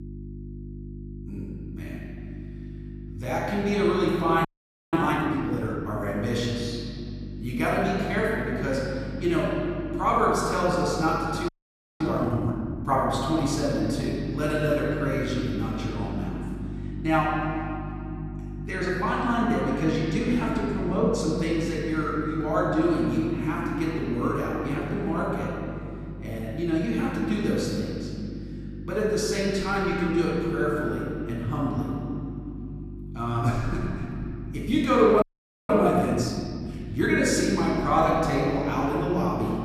mm, man that can be a really fine line for people that are are ambitious you got to be careful because you know proverbs tells us not to toot our own horn proverbs 27 and 2 let another praise you and not your own mouth now there's a fine line there because you do have to promote some things that you're you are doing you have to get the word out you have to market and you know you have to do those things but at the same time you can do it prayerfully and humbly um, if you go to one of my events you're going to see my product table out in the lobby